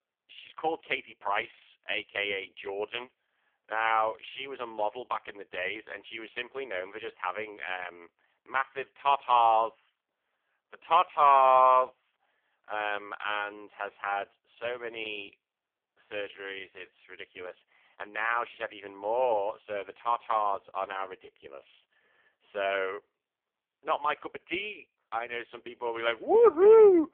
she's called katie price aka jordan now she was a model back in the days and she was simply known for just having um, massive tatas the tatas um, and has had so many surgeries it's ridiculous and now she's had even more so the tatas are now ridiculous so not my cup of tea i know some people will be like woohoo